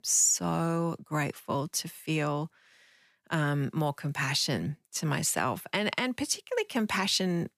so grateful to feel um, more compassion to myself and and particularly compassion,